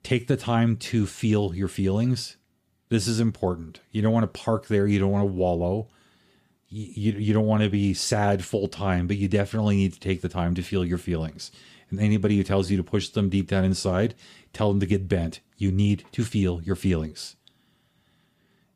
Take the time to feel your feelings. This is important. You don't want to park there. You don't want to wallow. You, you don't want to be sad full time, but you definitely need to take the time to feel your feelings. And anybody who tells you to push them deep down inside, tell them to get bent. You need to feel your feelings.